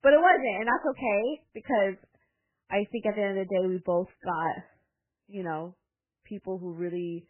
But it wasn't, and that's okay because I think at the end of the day, we both got, you know, people who really